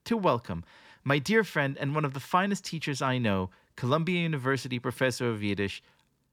to welcome my dear friend and one of the finest teachers I know, Columbia University Professor of Yiddish,